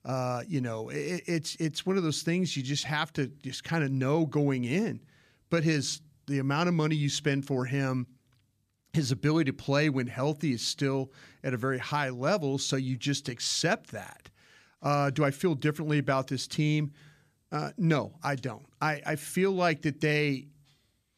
you know, it, it's it's one of those things you just have to just kind of know going in, but his the amount of money you spend for him his ability to play when healthy is still at a very high level so you just accept that uh, do i feel differently about this team uh, no i don't I, I feel like that they